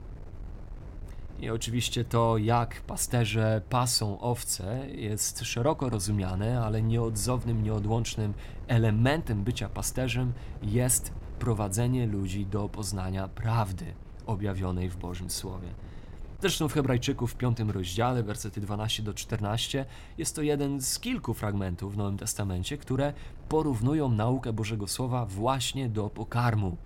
I oczywiście to, jak pasterze pasą owce, jest szeroko rozumiane, ale nieodzownym, nieodłącznym elementem bycia pasterzem jest prowadzenie ludzi do poznania prawdy objawionej w Bożym Słowie. Zresztą w Hebrajczyku w 5 rozdziale, wersety 12 do 14 jest to jeden z kilku fragmentów w Nowym Testamencie, które porównują naukę Bożego Słowa właśnie do pokarmu,